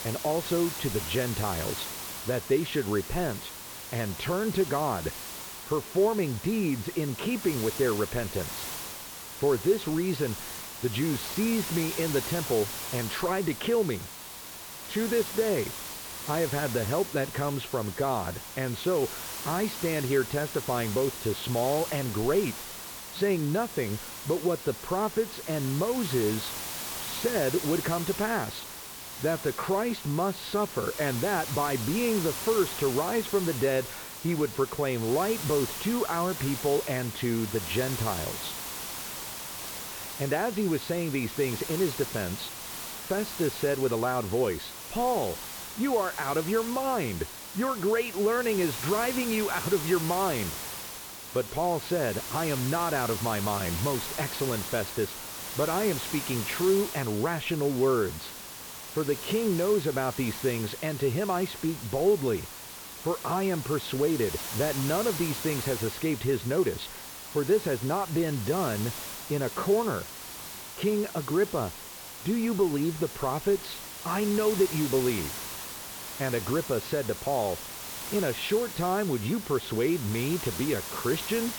and also to the Gentiles, that they should repent and turn to God, performing deeds in keeping with their repentance. For this reason, the Jews seized me in the temple and tried to kill me. To this day, I have had the help that comes from God, and so I stand here testifying both to small and great, saying nothing but what the prophets and Moses said would come to pass that the Christ must suffer, and that by being the first to rise from the dead, he would proclaim light both to our people and to the Gentiles. And as he was saying these things in his defense, Festus said with a loud voice, Paul, You are out of your mind. Your great learning is driving you out of your mind. But Paul said, I am not out of my mind, most excellent Festus, but I am speaking true and rational words. For the king knows about these things, and to him I speak boldly. For I am persuaded that none of these things has escaped his notice, for this has not been done in a corner. King Agrippa, do you believe the prophets? I know that you believe. And Agrippa said to Paul, In a short time would you persuade me to be a Christian?